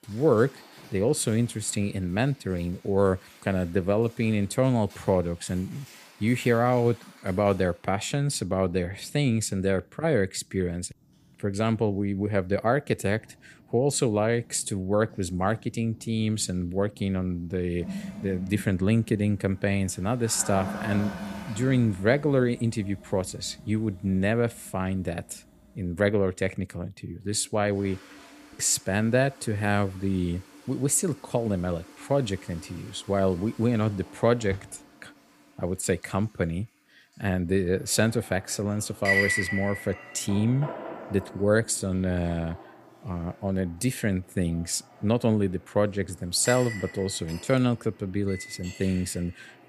work they also interesting in mentoring or kind of developing internal products and you hear out about their passions about their things and their prior experience for example we we have the architect who also likes to work with marketing teams and working on the the different linkedin campaigns and other stuff and during regular interview process, you would never find that in regular technical interview. This is why we expand that to have the, we, we still call them like project interviews. While we, we are not the project, I would say company, and the center of excellence of ours is more of a team that works on... Uh, uh, on a different things, not only the projects themselves, but also internal capabilities and things and